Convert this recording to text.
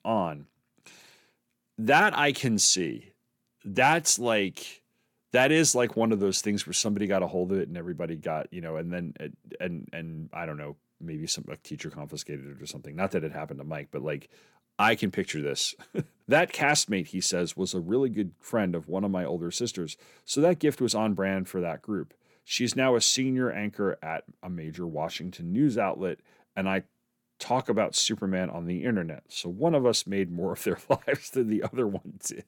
on. That I can see. That's like, that is like one of those things where somebody got a hold of it and everybody got, you know, and then, and, and, and I don't know, maybe some a teacher confiscated it or something. Not that it happened to Mike, but like, I can picture this. that castmate, he says, was a really good friend of one of my older sisters. So that gift was on brand for that group. She's now a senior anchor at a major Washington news outlet. And I talk about Superman on the internet. So one of us made more of their lives than the other one